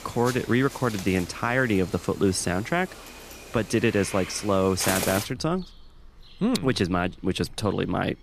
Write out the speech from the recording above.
re-recorded the entirety of the footloose soundtrack but did it as like slow sad bastard songs mm. which, is my, which is totally my